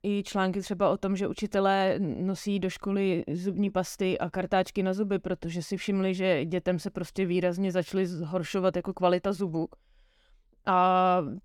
i články třeba o tom, že učitelé nosí do školy zubní pasty a kartáčky na zuby, protože si všimli, že dětem se prostě výrazně začaly zhoršovat jako kvalita zubu a